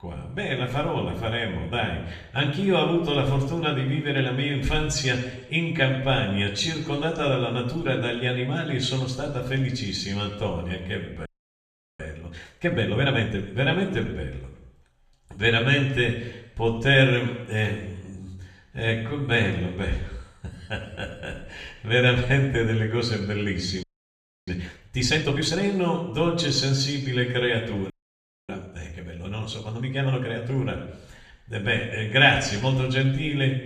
Beh, la farò, la faremmo, dai. Anch'io ho avuto la fortuna di vivere la mia infanzia in campagna, circondata dalla natura e dagli animali, e sono stata felicissima, Antonia. Che bello. Che bello, veramente, veramente bello. Veramente poter. Eh, ecco bello, bello. veramente delle cose bellissime. Ti sento più sereno, dolce e sensibile, creatura. Eh, che bello, non so, quando mi chiamano creatura. Eh beh, eh, grazie, molto gentile,